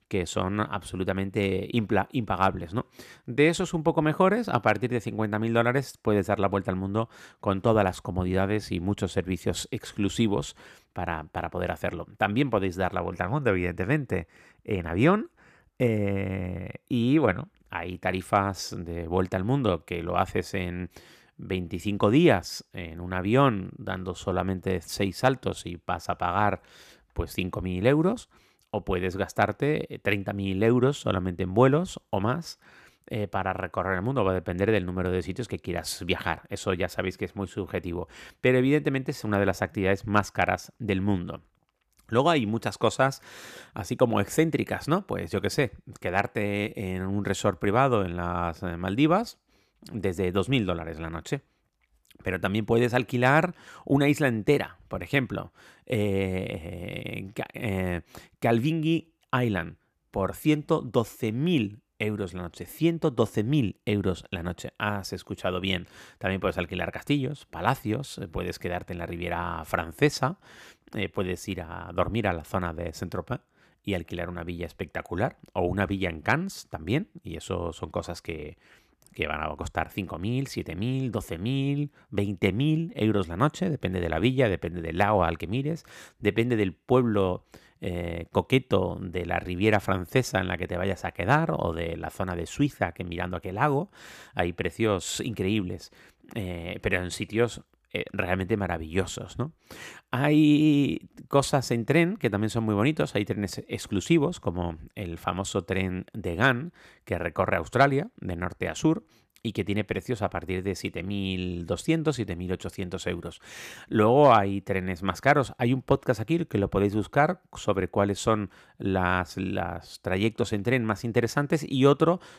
que son absolutamente impla- impagables, ¿no? De esos un poco mejores, a partir de mil dólares puedes dar la vuelta al mundo con todas las comodidades y muchos servicios exclusivos para, para poder hacerlo. También podéis dar la vuelta al mundo, evidentemente, en avión eh, y, bueno, hay tarifas de vuelta al mundo que lo haces en... 25 días en un avión dando solamente 6 saltos y vas a pagar pues mil euros o puedes gastarte mil euros solamente en vuelos o más eh, para recorrer el mundo va a depender del número de sitios que quieras viajar eso ya sabéis que es muy subjetivo pero evidentemente es una de las actividades más caras del mundo luego hay muchas cosas así como excéntricas no pues yo qué sé quedarte en un resort privado en las Maldivas desde 2.000 dólares la noche. Pero también puedes alquilar una isla entera. Por ejemplo, eh, eh, Calvingy Island por 112.000 euros la noche. 112.000 euros la noche. Has escuchado bien. También puedes alquilar castillos, palacios. Puedes quedarte en la Riviera Francesa. Eh, puedes ir a dormir a la zona de Saint-Tropez y alquilar una villa espectacular. O una villa en Cannes también. Y eso son cosas que... Que van a costar 5.000, 7.000, 12.000, 20.000 euros la noche, depende de la villa, depende del lago al que mires, depende del pueblo eh, coqueto de la Riviera Francesa en la que te vayas a quedar o de la zona de Suiza que mirando aquel lago, hay precios increíbles, eh, pero en sitios realmente maravillosos, no hay cosas en tren que también son muy bonitos, hay trenes exclusivos como el famoso tren de Ghan que recorre Australia de norte a sur y que tiene precios a partir de 7.200, 7.800 euros. Luego hay trenes más caros. Hay un podcast aquí que lo podéis buscar sobre cuáles son los las trayectos en tren más interesantes. Y otro